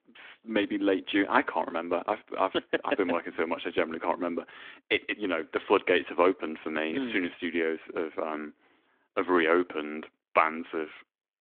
maybe late June. I can't remember. I've, I've, I've been working so much. I generally can't remember. It, it you know, the floodgates have opened for me. Mm. As soon as studios have, um, have reopened, bands have